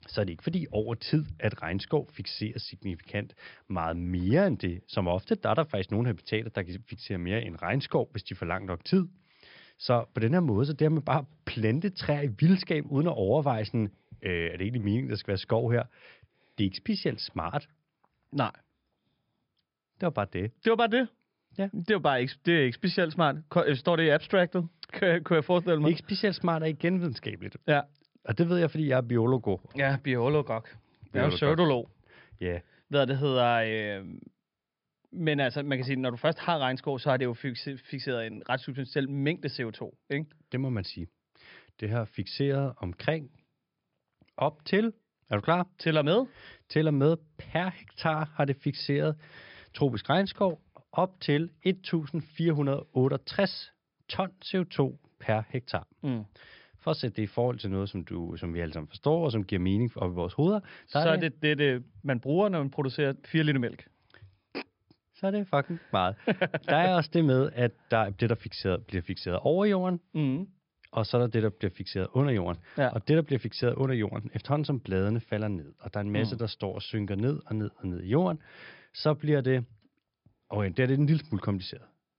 så er det ikke fordi over tid, at regnskov fixerer signifikant meget mere end det. Som ofte, der er der faktisk nogle habitater, der kan fixere mere end regnskov, hvis de får langt nok tid. Så på den her måde, så det med bare plante træer i vildskab, uden at overveje sådan, er det egentlig meningen, der skal være skov her? Det er ikke specielt smart. Nej. Det var bare det. Det var bare det? Ja. Det, var bare ikke, det er bare ikke, specielt smart. Står det i abstractet? kan jeg, jeg forestille mig. Ikke specielt smart og ikke genvidenskabeligt. Ja. Og det ved jeg, fordi jeg er biologo. Ja, biolog. Jeg er jo sødolog. Ja. Hvad det, det hedder? Øh... Men altså, man kan sige, når du først har regnskov, så har det jo fixeret en ret substantiel mængde CO2, ikke? Det må man sige. Det har fixeret omkring op til, er du klar? Til og med? Til og med per hektar har det fixeret tropisk regnskov op til 1468 ton CO2 per hektar. Mm. For at sætte det i forhold til noget, som, du, som vi alle sammen forstår, og som giver mening for vores hoveder. Så er det, det, det, er det, man bruger, når man producerer fire liter mælk. Så er det fucking meget. der er også det med, at der er det, der fikseret, bliver fixeret over jorden, mm. og så er der det, der bliver fixeret under jorden. Ja. Og det, der bliver fixeret under jorden, efterhånden som bladene falder ned, og der er en masse, mm. der står og synker ned og ned og ned i jorden, så bliver det... og oh ja, det er det en lille smule kompliceret.